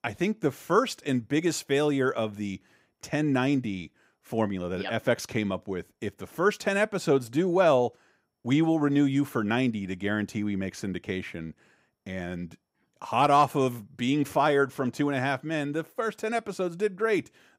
I think, the first and biggest failure of the 1090 formula that yep. FX came up with. If the first 10 episodes do well, we will renew you for 90 to guarantee we make syndication. And hot off of being fired from Two and a Half Men, the first 10 episodes did great.